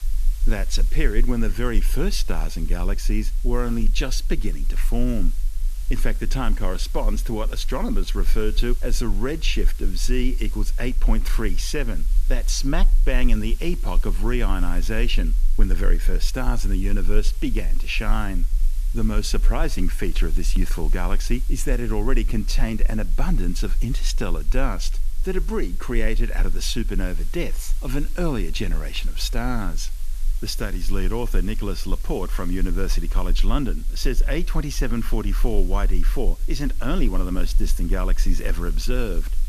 That's a period when the very first stars and galaxies were only just beginning to form. In fact, the time corresponds to what astronomers refer to as the redshift of z equals 8.37, that smack bang in the epoch of reionization, when the very first stars in the universe began to shine. The most surprising feature of this youthful galaxy is that it already contained an abundance of interstellar dust, the debris created out of the supernova deaths of an earlier generation of stars. The study's lead author, Nicholas Laporte from University College London, says A2744YD4 isn't only one of the most distant galaxies ever observed,